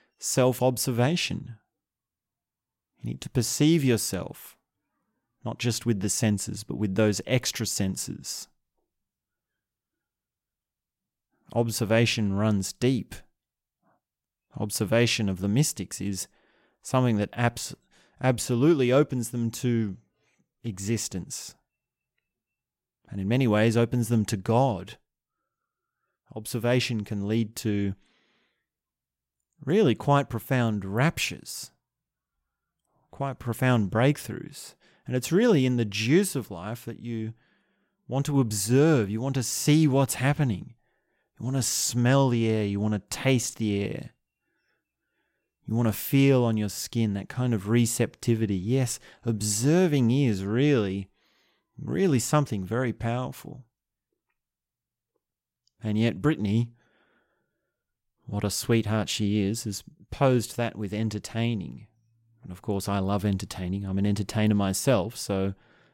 self-observation you need to perceive yourself not just with the senses but with those extra senses observation runs deep observation of the mystics is something that abs- absolutely opens them to existence and in many ways opens them to god observation can lead to really quite profound raptures quite profound breakthroughs and it's really in the juice of life that you want to observe you want to see what's happening you want to smell the air you want to taste the air you want to feel on your skin that kind of receptivity yes observing is really Really, something very powerful. And yet, Brittany, what a sweetheart she is, has posed that with entertaining. And of course, I love entertaining. I'm an entertainer myself, so